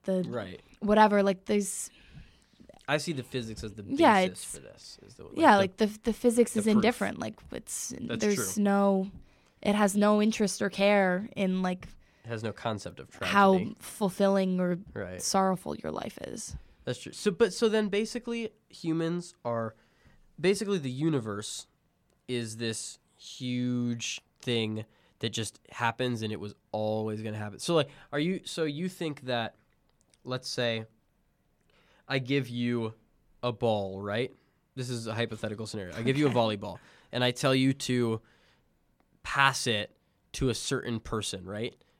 the right whatever like there's I see the physics as the basis yeah, for this. Is the, like, yeah, the, like the the physics the is proof. indifferent. Like it's That's there's true. no, it has no interest or care in like it has no concept of tragedy. how fulfilling or right. sorrowful your life is. That's true. So, but so then basically humans are basically the universe is this huge thing that just happens and it was always going to happen. So, like, are you so you think that let's say. I give you a ball, right? This is a hypothetical scenario. I give okay. you a volleyball and I tell you to pass it to a certain person, right?